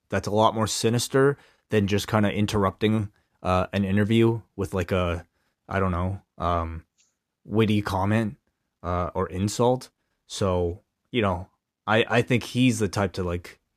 that's a lot more sinister than just kind of interrupting uh an interview with like a I don't know. Um witty comment uh, or insult so you know i i think he's the type to like